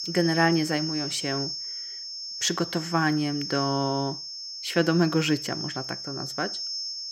Generalnie zajmują się przygotowaniem do świadomego życia, można tak to nazwać.